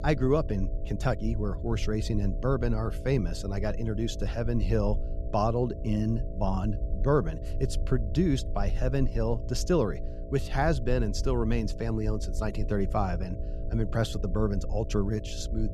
I grew up in Kentucky where horse racing and bourbon are famous, and I got introduced to Heaven Hill Bottled in Bond Bourbon. It's produced by Heaven Hill Distillery, which has been and still remains family owned since 1935. And I'm impressed with the bourbon's ultra rich, smooth